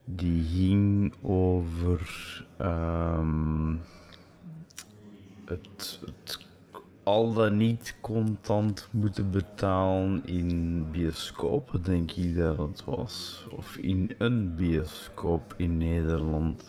Die ging over um, het, het al dan niet contant moeten betalen in bioscopen, denk ik dat het was. Of in een bioscoop in Nederland.